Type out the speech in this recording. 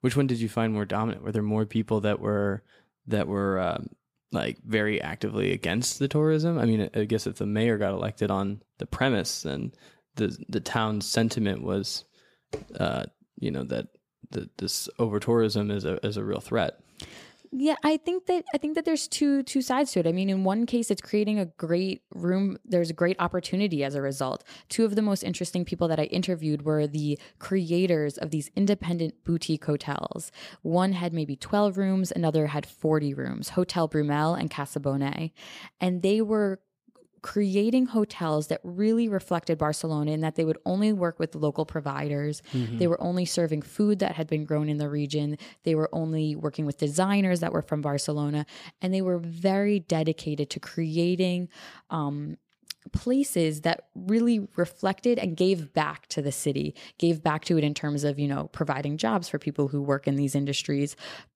which one did you find more dominant? Were there more people that were that were uh, like very actively against the tourism? I mean, I guess if the mayor got elected on the premise, then the, the town's sentiment was uh, you know that, that this over tourism is a is a real threat yeah I think that I think that there's two two sides to it I mean in one case it's creating a great room there's a great opportunity as a result. Two of the most interesting people that I interviewed were the creators of these independent boutique hotels, one had maybe twelve rooms, another had forty rooms, Hotel Brumel and Casabone, and they were creating hotels that really reflected Barcelona in that they would only work with local providers. Mm-hmm. They were only serving food that had been grown in the region. They were only working with designers that were from Barcelona. And they were very dedicated to creating um Places that really reflected and gave back to the city, gave back to it in terms of you know providing jobs for people who work in these industries,